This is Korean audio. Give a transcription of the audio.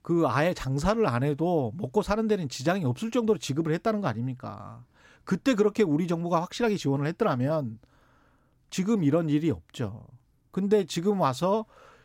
그 아예 장사를 안 해도 먹고 사는 데는 지장이 없을 정도로 지급을 했다는 거 아닙니까? 그때 그렇게 우리 정부가 확실하게 지원을 했더라면. 지금 이런 일이 없죠. 근데 지금 와서